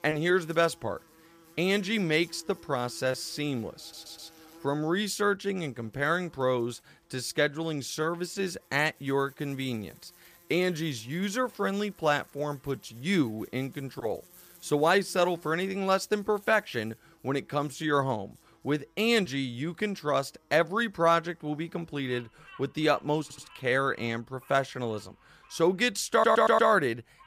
And here's the best part Angie makes the process seamless. From researching and comparing pros to scheduling services at your convenience, Angie's user friendly platform puts you in control. So, why settle for anything less than perfection when it comes to your home? With Angie, you can trust every project will be completed with the utmost care and professionalism. So, get started